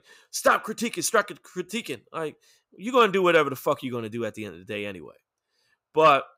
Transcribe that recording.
stop critiquing, strike stop critiquing. Like you're going to do whatever the fuck you're going to do at the end of the day anyway. But